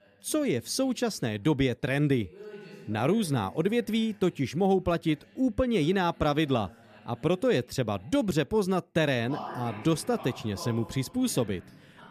co je v současné době trendy. Na různá odvětví totiž mohou platit úplně jiná pravidla – a proto je třeba dobře poznat terén a dostatečně se mu přizpůsobit,